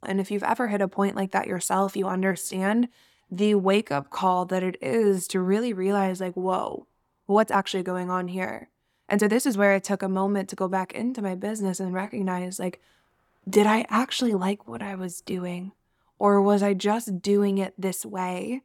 And if you've ever hit a point like that yourself, you understand the wake-up call that it is to really realize, like, whoa, what's actually going on here? And so this is where I took a moment to go back into my business and recognize, like, did I actually like what I was doing, or was I just doing it this way?